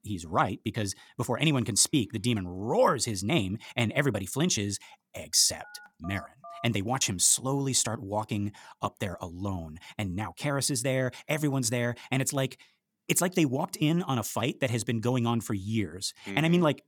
he's right because before anyone can speak, the demon roars his name, and everybody flinches except Merrin, and they watch him slowly start walking up there alone. And now Karis is there, everyone's there, and it's like it's like they walked in on a fight that has been going on for years. Mm-hmm. And I mean, like.